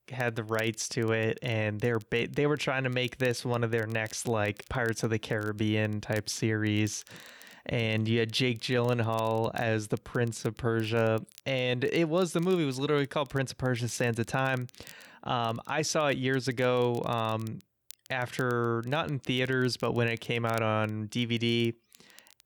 had the rights to it, and they were ba- they were trying to make this one of their next like Pirates of the Caribbean type series. And you had Jake Gyllenhaal as the Prince of Persia, and it was the movie. It was literally called Prince of Persia: Sands of Time. Um, I saw it years ago. Um, after not in theaters but when it came out on dvd